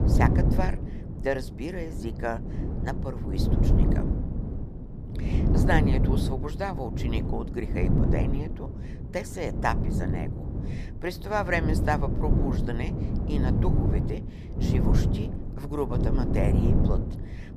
всяка твар да разбира езика на първоисточника. Знанието освобождава ученика от греха и падението, те са етапи за него. През това време става пробуждане и на духовите, живущи в грубата материя и плът.